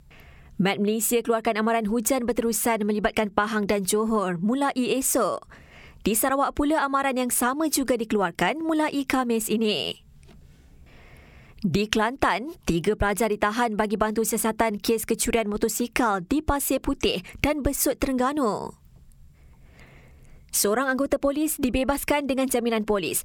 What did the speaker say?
Mat Malaysia keluarkan amaran hujan berterusan melibatkan Pahang dan Johor mulai esok. Di Sarawak pula, amaran yang sama juga dikeluarkan mulai Khamis ini. Di Kelantan, tiga pelajar ditahan bagi bantu siasatan kes kecurian motosikal di Pasir Putih dan Besut Terengganu. Seorang anggota polis dibebaskan dengan jaminan polis